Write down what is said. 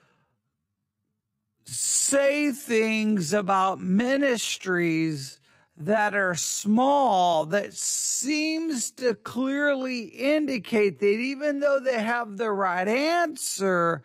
Say things about ministries that are small that seems to clearly indicate that even though they have the right answer